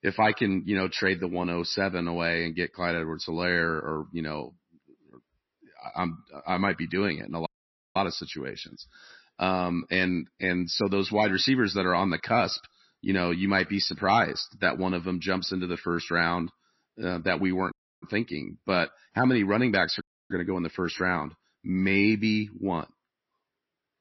if i can you know trade the 107 away and get clyde edwards Hilaire or you know I'm, i might be doing it in a lot of situations um, and and so those wide receivers that are on the cusp you know you might be surprised that one of them jumps into the first round uh, that we weren't thinking but how many running backs are going to go in the first round maybe one